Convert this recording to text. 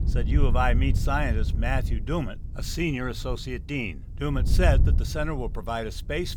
said u of i meat scientist matthew dumont, a senior associate dean, Dumit said that the center will provide a space